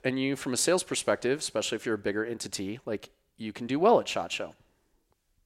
and you, from a sales perspective, especially if you're a bigger entity, like you can do well at Shot Show.